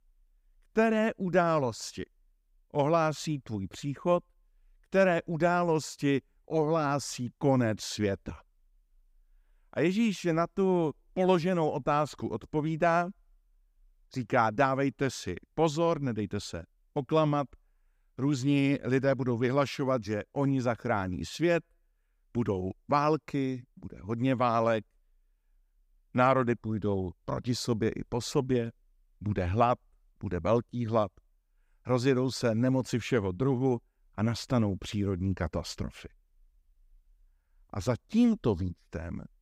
které události ohlásí tvůj příchod, které události ohlásí konec světa. A Ježíš je na tu položenou otázku odpovídá, říká dávejte si pozor, nedejte se oklamat, Různí lidé budou vyhlašovat, že oni zachrání svět, budou války, bude hodně válek, národy půjdou proti sobě i po sobě, bude hlad, bude velký hlad, rozjedou se nemoci všeho druhu a nastanou přírodní katastrofy. A za tímto vítem